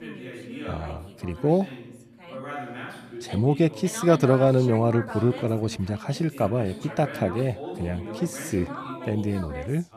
아, 그리고 제목에 키스가 들어가는 영화를 고를 거라고 짐작하실까봐 삐딱하게 그냥 키스 밴드의 노래를